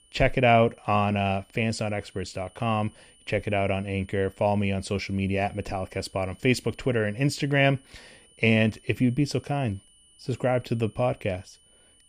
check it out on uh, fans.onexperts.com check it out on anchor follow me on social media at metallicaspot on facebook twitter and instagram and if you'd be so kind subscribe to the podcast